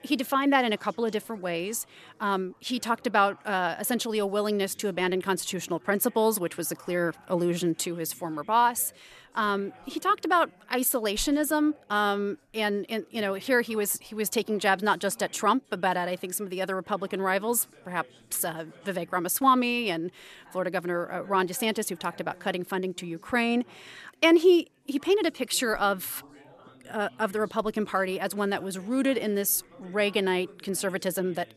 he defined that in a couple of different ways. Um, he talked about uh, essentially a willingness to abandon constitutional principles, which was a clear allusion to his former boss. Um, he talked about isolationism, um, and, and you know, here he was—he was taking jabs not just at Trump, but at I think some of the other Republican rivals, perhaps uh, Vivek Ramaswamy and Florida Governor Ron DeSantis, who've talked about cutting funding to Ukraine, and he he painted a picture of uh, of the republican party as one that was rooted in this reaganite conservatism that